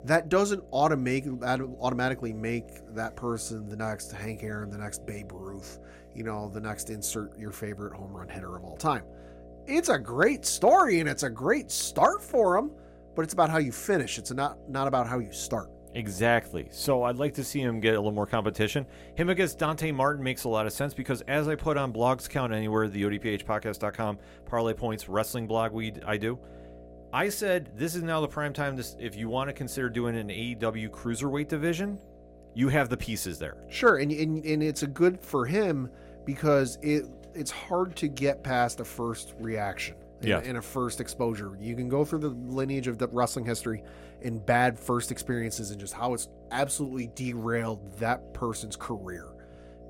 That doesn't automate automatically make that person the next Hank Aaron, the next Babe Ruth, you know, the next insert your favorite home run hitter of all time. It's a great story and it's a great start for them but it's about how you finish. It's not not about how you start. Exactly. So I'd like to see him get a little more competition. Him against Dante Martin makes a lot of sense because as I put on Blogs Count Anywhere, the ODPHpodcast.com, Parlay Points, Wrestling Blog, we, I do, I said this is now the prime time This if you want to consider doing an AEW cruiserweight division, you have the pieces there. Sure, and, and, and it's a good for him because it, it's hard to get past the first reaction. Yeah. In, a, in a first exposure you can go through the lineage of the wrestling history and bad first experiences and just how it's absolutely derailed that person's career